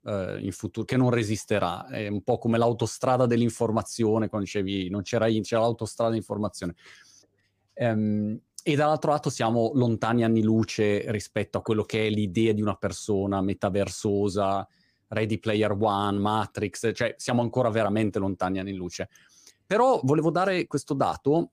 eh, in futuro, che non resisterà. È un po' come l'autostrada dell'informazione. Quando dicevi non c'era, in- c'era l'autostrada informazione. Um, e dall'altro lato siamo lontani anni luce rispetto a quello che è l'idea di una persona metaversosa, Ready Player One, Matrix, cioè siamo ancora veramente lontani anni luce. Però volevo dare questo dato